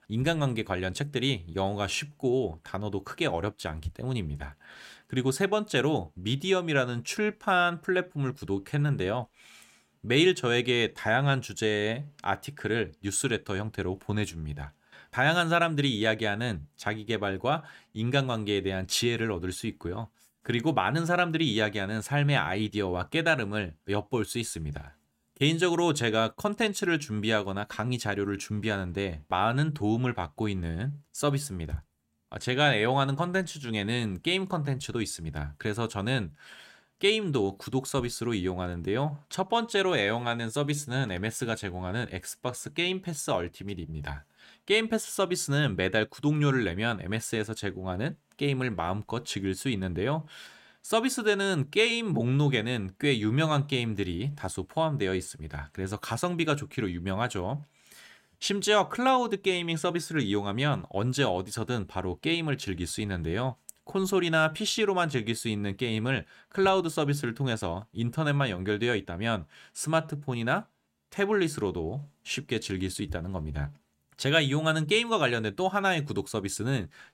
인간관계 관련 책들이 영어가 쉽고 단어도 크게 어렵지 않기 때문입니다. 그리고 세 번째로 미디엄이라는 출판 플랫폼을 구독했는데요. 매일 저에게 다양한 주제의 아티클을 뉴스레터 형태로 보내줍니다. 다양한 사람들이 이야기하는 자기개발과 인간관계에 대한 지혜를 얻을 수 있고요. 그리고 많은 사람들이 이야기하는 삶의 아이디어와 깨달음을 엿볼 수 있습니다. 개인적으로 제가 컨텐츠를 준비하거나 강의 자료를 준비하는데 많은 도움을 받고 있는 서비스입니다. 제가 애용하는 컨텐츠 중에는 게임 컨텐츠도 있습니다. 그래서 저는 게임도 구독 서비스로 이용하는데요. 첫 번째로 애용하는 서비스는 MS가 제공하는 엑스박스 게임 패스 얼티밋입니다. 게임 패스 서비스는 매달 구독료를 내면 MS에서 제공하는 게임을 마음껏 즐길 수 있는데요. 서비스되는 게임 목록에는 꽤 유명한 게임들이 다수 포함되어 있습니다. 그래서 가성비가 좋기로 유명하죠. 심지어 클라우드 게이밍 서비스를 이용하면 언제 어디서든 바로 게임을 즐길 수 있는데요. 콘솔이나 PC로만 즐길 수 있는 게임을 클라우드 서비스를 통해서 인터넷만 연결되어 있다면 스마트폰이나 태블릿으로도 쉽게 즐길 수 있다는 겁니다. 제가 이용하는 게임과 관련된 또 하나의 구독 서비스는